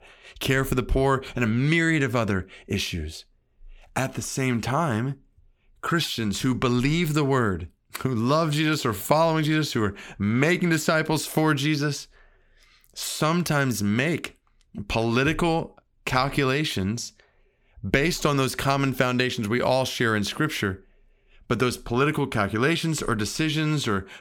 care for the poor, and a myriad of other issues. At the same time, Christians who believe the word, who love Jesus or following Jesus, who are making disciples for Jesus, sometimes make political calculations based on those common foundations we all share in Scripture. But those political calculations or decisions or